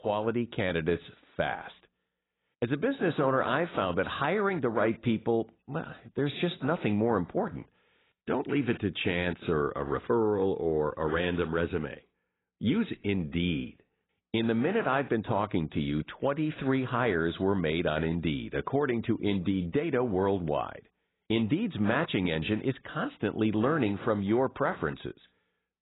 candidates fast. As a business owner, I've found that hiring the right people, well, there's just nothing more important. Don't leave it to chance or a referral or a random resume. Use Indeed. In the minute I've been talking to you, 23 hires were made on Indeed, according to Indeed Data Worldwide. Indeed's matching engine is constantly learning from your preferences.